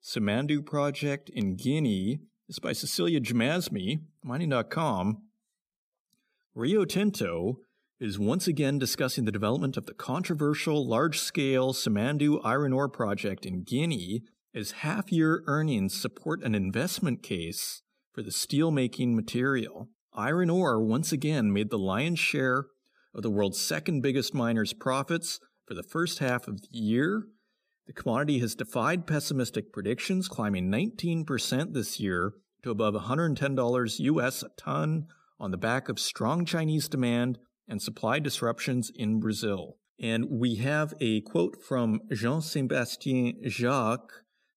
Samandu project in Guinea. This is by Cecilia Jamasmi, mining.com. Rio Tinto is once again discussing the development of the controversial large-scale Samandu Iron Ore project in Guinea as half-year earnings support an investment case for the steelmaking material. Iron Ore once again made the lion's share of the world's second biggest miners profits for the first half of the year. The commodity has defied pessimistic predictions, climbing 19% this year to above $110 US a ton on the back of strong Chinese demand and supply disruptions in Brazil. And we have a quote from Jean-Sebastien Jacques,